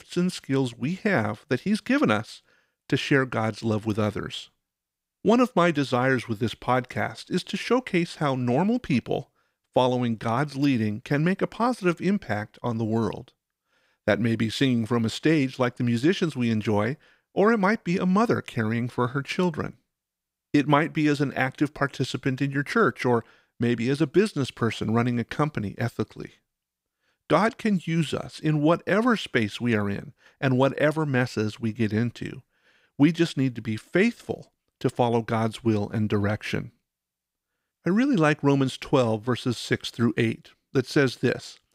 and skills we have that he's given us to share God's love with others. One of my desires with this podcast is to showcase how normal people, following God's leading, can make a positive impact on the world. That may be singing from a stage like the musicians we enjoy, or it might be a mother caring for her children. It might be as an active participant in your church, or maybe as a business person running a company ethically. God can use us in whatever space we are in and whatever messes we get into. We just need to be faithful to follow God's will and direction. I really like Romans 12, verses 6 through 8, that says this.